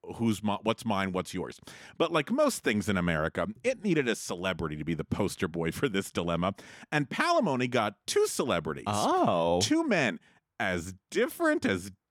who's my, what's mine, what's yours? But like most things in America, it needed a celebrity to be the poster boy for this dilemma, and Palimony got two celebrities, oh. two men as different as.